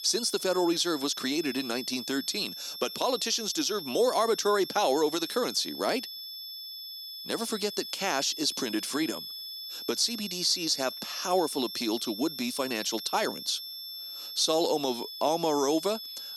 since the Federal Reserve was created in 1913. But politicians deserve more arbitrary power over the currency, right? Never forget that cash is printed freedom. But CBDCs have powerful appeal to would be financial tyrants. Saul Omarova,